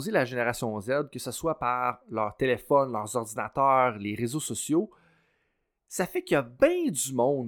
la génération Z, que ce soit par leur téléphone, leurs ordinateurs, les réseaux sociaux, ça fait qu'il y a bien du